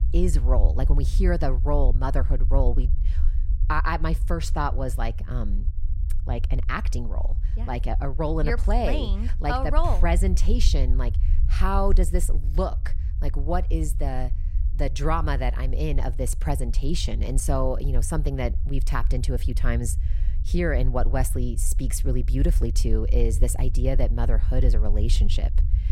is role? Like when we hear the role, motherhood role, we I, I my first thought was like, um, like an acting role yeah. like a, a role in You're a play like a the role. presentation like how does this look like what is the the drama that i'm in of this presentation and so you know something that we've tapped into a few times here and what wesley speaks really beautifully to is this idea that motherhood is a relationship